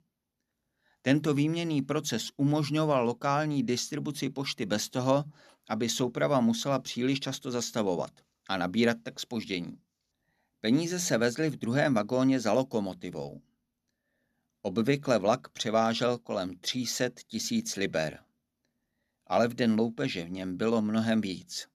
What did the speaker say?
Tento výměný proces umožňoval lokální distribuci pošty bez toho, aby souprava musela příliš často zastavovat a nabírat tak spoždění. Peníze se vezly v druhém vagóně za lokomotivou. Obvykle vlak převážel kolem 300 tisíc liber. Ale v Den Loupeže v něm bylo mnohem víc.